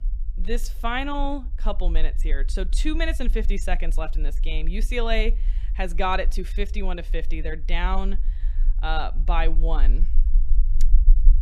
This final couple minutes here, so two minutes and 50 seconds left in this game. UCLA has got it to 51 to 50. They're down uh, by one.